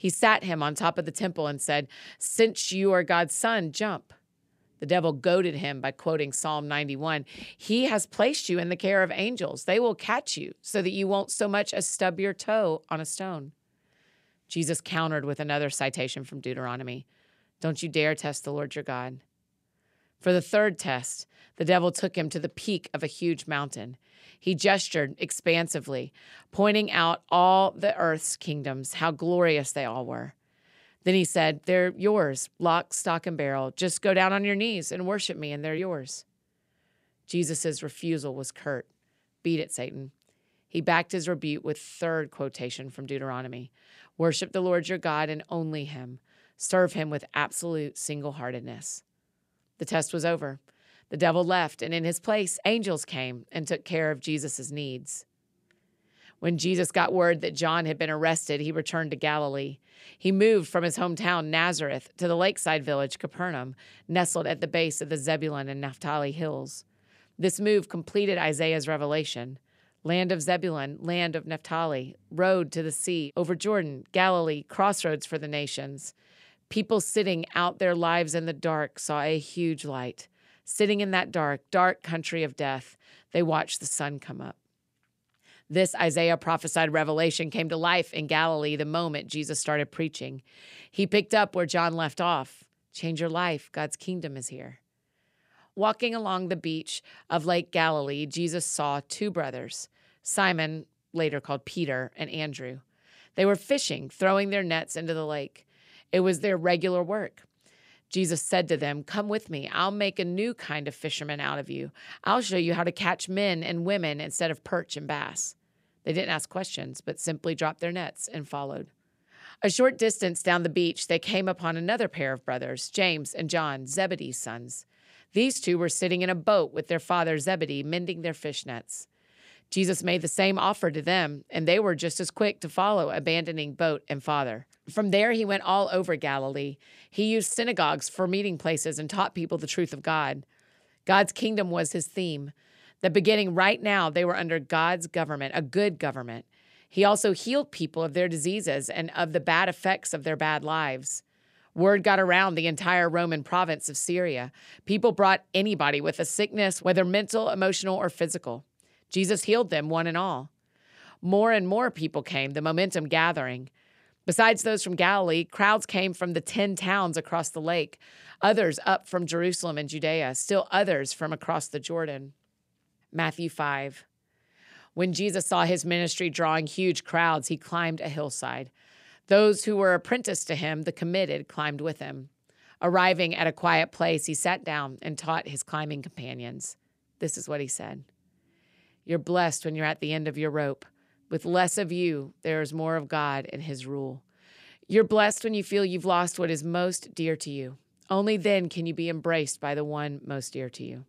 He sat him on top of the temple and said, Since you are God's son, jump. The devil goaded him by quoting Psalm 91. He has placed you in the care of angels. They will catch you so that you won't so much as stub your toe on a stone. Jesus countered with another citation from Deuteronomy Don't you dare test the Lord your God. For the third test, the devil took him to the peak of a huge mountain. He gestured expansively, pointing out all the earth's kingdoms, how glorious they all were then he said they're yours lock stock and barrel just go down on your knees and worship me and they're yours jesus' refusal was curt beat it satan he backed his rebuke with third quotation from deuteronomy worship the lord your god and only him serve him with absolute single heartedness the test was over the devil left and in his place angels came and took care of jesus' needs. When Jesus got word that John had been arrested, he returned to Galilee. He moved from his hometown, Nazareth, to the lakeside village, Capernaum, nestled at the base of the Zebulun and Naphtali hills. This move completed Isaiah's revelation Land of Zebulun, land of Naphtali, road to the sea over Jordan, Galilee, crossroads for the nations. People sitting out their lives in the dark saw a huge light. Sitting in that dark, dark country of death, they watched the sun come up. This Isaiah prophesied revelation came to life in Galilee the moment Jesus started preaching. He picked up where John left off. Change your life. God's kingdom is here. Walking along the beach of Lake Galilee, Jesus saw two brothers, Simon, later called Peter, and Andrew. They were fishing, throwing their nets into the lake. It was their regular work. Jesus said to them, Come with me. I'll make a new kind of fisherman out of you. I'll show you how to catch men and women instead of perch and bass. They didn't ask questions, but simply dropped their nets and followed. A short distance down the beach, they came upon another pair of brothers, James and John, Zebedee's sons. These two were sitting in a boat with their father Zebedee, mending their fish nets. Jesus made the same offer to them, and they were just as quick to follow, abandoning boat and father. From there, he went all over Galilee. He used synagogues for meeting places and taught people the truth of God. God's kingdom was his theme. The beginning, right now, they were under God's government, a good government. He also healed people of their diseases and of the bad effects of their bad lives. Word got around the entire Roman province of Syria. People brought anybody with a sickness, whether mental, emotional, or physical. Jesus healed them one and all. More and more people came, the momentum gathering. Besides those from Galilee, crowds came from the 10 towns across the lake, others up from Jerusalem and Judea, still others from across the Jordan. Matthew 5. When Jesus saw his ministry drawing huge crowds, he climbed a hillside. Those who were apprenticed to him, the committed, climbed with him. Arriving at a quiet place, he sat down and taught his climbing companions. This is what he said. You're blessed when you're at the end of your rope. With less of you, there is more of God and His rule. You're blessed when you feel you've lost what is most dear to you. Only then can you be embraced by the one most dear to you.